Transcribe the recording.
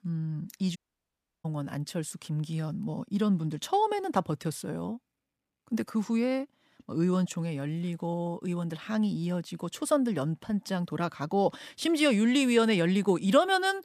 음, 이준석, 나경원, 안철수, 김기현, 뭐, 이런 분들 처음에는 다 버텼어요. 근데 그 후에 의원총회 열리고 의원들 항의 이어지고 초선들 연판장 돌아가고 심지어 윤리위원회 열리고 이러면은